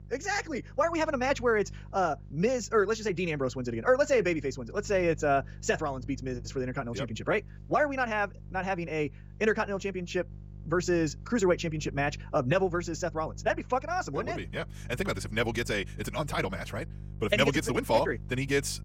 Exactly. Why aren't we having a match where it's uh Miz or let's just say Dean Ambrose wins it again. Or let's say a babyface wins it. Let's say it's uh Seth Rollins beats Miz for the Intercontinental yep. Championship, right? Why are we not have not having a Intercontinental Championship versus cruiserweight championship match of neville versus seth rollins that'd be fucking awesome wouldn't it, would it? Be, yeah and think about this if neville gets a it's an title match right but if and neville gets, gets a, the windfall victory. then he gets